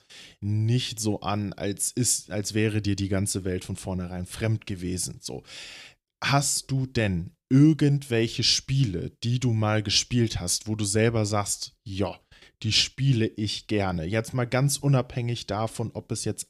nicht so an, als, ist, als wäre dir die ganze Welt von vornherein fremd gewesen. So. Hast du denn irgendwelche Spiele, die du mal gespielt hast, wo du selber sagst, ja, die spiele ich gerne. Jetzt mal ganz unabhängig davon, ob es jetzt